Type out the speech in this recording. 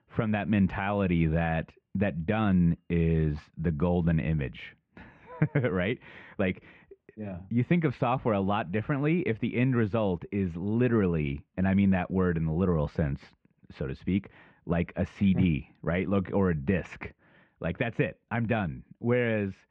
from that mentality that that done is the golden image, right? Like. Yeah. You think of software a lot differently if the end result is literally, and I mean that word in the literal sense, so to speak, like a CD, yeah. right? Look or a disk. Like that's it. I'm done. Whereas,